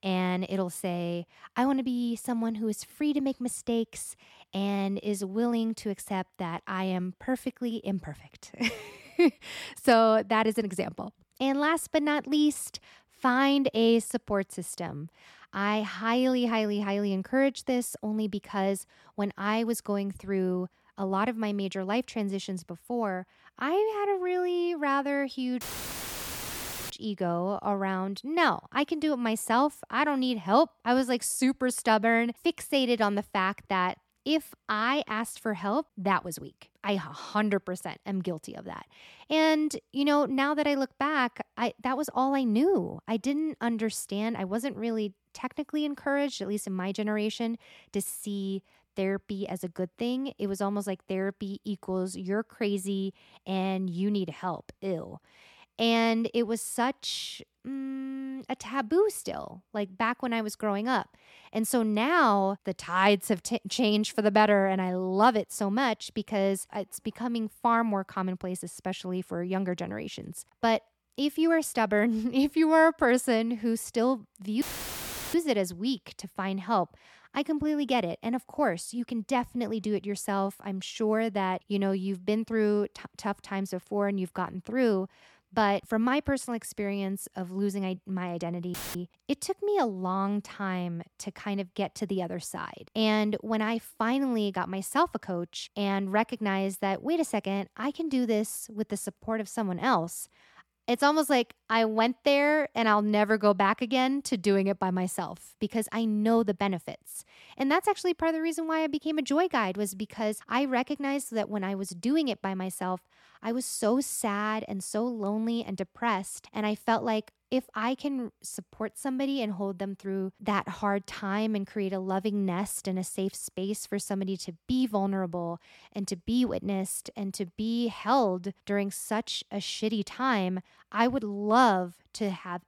and it'll say i want to be someone who is free to make mistakes and is willing to accept that i am perfectly imperfect so, that is an example. And last but not least, find a support system. I highly, highly, highly encourage this only because when I was going through a lot of my major life transitions before, I had a really rather huge ego around no, I can do it myself. I don't need help. I was like super stubborn, fixated on the fact that. If I asked for help, that was weak. I 100% am guilty of that. And you know, now that I look back, I that was all I knew. I didn't understand. I wasn't really technically encouraged, at least in my generation, to see therapy as a good thing. It was almost like therapy equals you're crazy and you need help ill. And it was such mm, a taboo still like back when i was growing up and so now the tides have t- changed for the better and i love it so much because it's becoming far more commonplace especially for younger generations but if you are stubborn if you are a person who still views it as weak to find help i completely get it and of course you can definitely do it yourself i'm sure that you know you've been through t- tough times before and you've gotten through but from my personal experience of losing my identity, it took me a long time to kind of get to the other side. And when I finally got myself a coach and recognized that, wait a second, I can do this with the support of someone else. It's almost like I went there and I'll never go back again to doing it by myself because I know the benefits. And that's actually part of the reason why I became a joy guide was because I recognized that when I was doing it by myself, I was so sad and so lonely and depressed and I felt like if I can support somebody and hold them through that hard time and create a loving nest and a safe space for somebody to be vulnerable and to be witnessed and to be held during such a shitty time, I would love to have